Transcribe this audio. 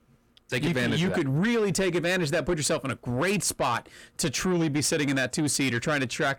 Take you advantage. Could, you could really take advantage of that put yourself in a great spot to truly be sitting in that two seat or trying to